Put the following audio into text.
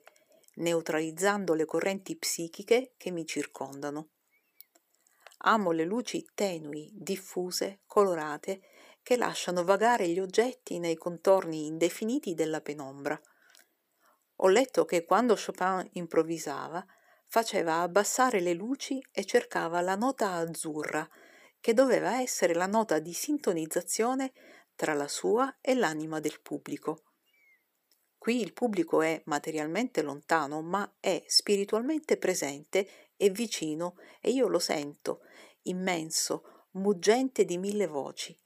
neutralizzando le correnti psichiche che mi circondano. Amo le luci tenui, diffuse, colorate, che lasciano vagare gli oggetti nei contorni indefiniti della penombra. Ho letto che quando Chopin improvvisava faceva abbassare le luci e cercava la nota azzurra, che doveva essere la nota di sintonizzazione tra la sua e l'anima del pubblico. Qui il pubblico è materialmente lontano, ma è spiritualmente presente e vicino e io lo sento immenso, muggente di mille voci,